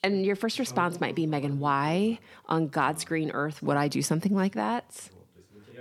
And your first response might be Megan, why on God's green earth would I do something like that?